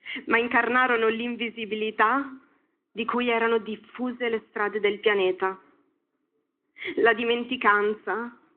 ma incarnarono l'invisibilità di cui erano diffuse le strade del pianeta. La dimenticanza